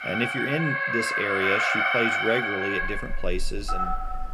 And if you're in this area, she plays regularly at different places, and